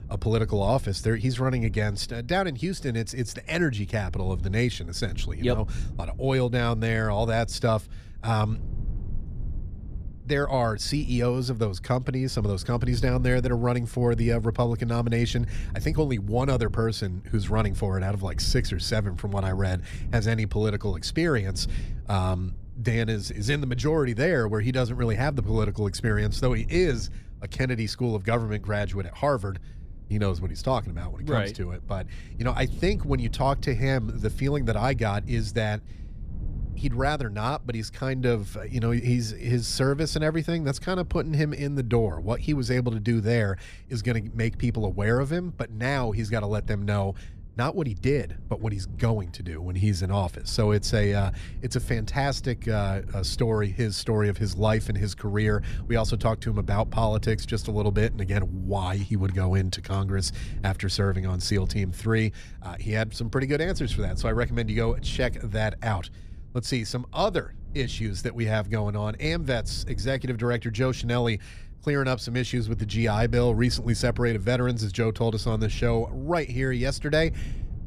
a political office there he's running against uh, down in Houston it's it's the energy capital of the nation essentially you yep. know a lot of oil down there all that stuff um there are CEOs of those companies some of those companies down there that are running for the uh, Republican nomination i think only one other person who's running for it out of like 6 or 7 from what i read has any political experience um dan is, is in the majority there where he doesn't really have the political experience though he is a kennedy school of government graduate at harvard he knows what he's talking about when it right. comes to it but you know i think when you talk to him the feeling that i got is that he'd rather not but he's kind of you know he's his service and everything that's kind of putting him in the door what he was able to do there is going to make people aware of him but now he's got to let them know not what he did but what he's going to do when he's in office so it's a uh, it's a fantastic uh, a story his story of his life and his career we also talked to him about politics just a little bit and again why he would go into congress after serving on seal team 3 uh, he had some pretty good answers for that so i recommend you go check that out let's see some other issues that we have going on amvets executive director joe shanelli clearing up some issues with the GI bill recently separated veterans as Joe told us on the show right here yesterday